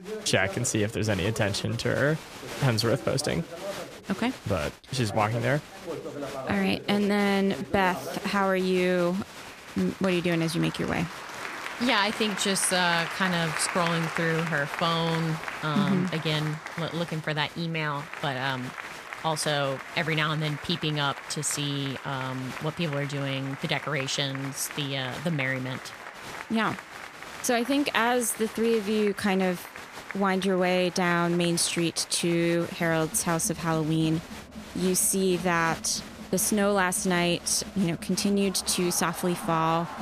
check and see if there's any attention to her hemsworth posting Okay, but she's walking there. All right, and then Beth, how are you what are you doing as you make your way? Yeah, I think just uh, kind of scrolling through her phone um mm-hmm. again, l- looking for that email but um also every now and then peeping up to see um, what people are doing, the decorations the uh, the merriment Yeah so I think as the three of you kind of, Wind your way down Main Street to Harold's House of Halloween. You see that the snow last night, you know, continued to softly fall